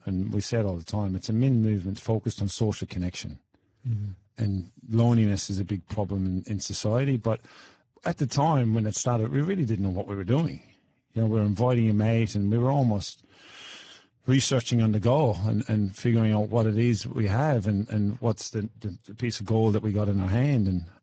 and we say it all the time. It's a min movement focused on social connection. Mm-hmm. And loneliness is a big problem in, in society. But at the time when it started, we really didn't know what we were doing. You know, we were inviting a mate and we were almost researching on the goal and, and figuring out what it is we have and, and what's the, the piece of gold that we got in our hand. And